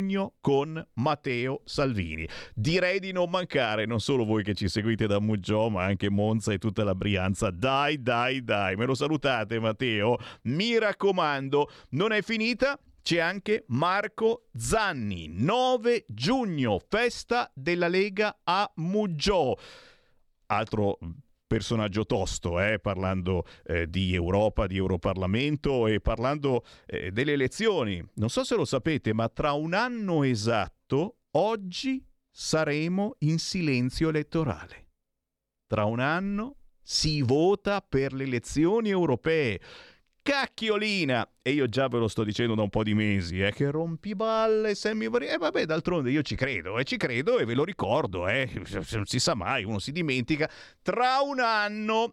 con Matteo Salvini. Direi di non mancare, non solo voi che ci seguite da Muggio ma anche Monza e tutta la Brianza. Dai, dai, dai, me lo salutate Matteo, mi raccomando, non è finita, c'è anche Marco Zanni, 9 giugno, Festa della Lega a Muggio Altro personaggio tosto, eh, parlando eh, di Europa, di Europarlamento e parlando eh, delle elezioni. Non so se lo sapete, ma tra un anno esatto, oggi, saremo in silenzio elettorale. Tra un anno si vota per le elezioni europee. Cacchiolina! E io già ve lo sto dicendo da un po' di mesi: eh, che rompi rompiballe. E semibri... eh, vabbè, d'altronde io ci credo e eh, ci credo e ve lo ricordo, eh, non si sa mai, uno si dimentica. Tra un anno